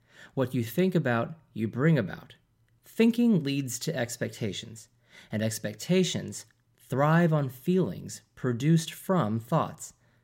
What you think about, you bring about. Thinking leads to expectations, and expectations thrive on feelings produced from thoughts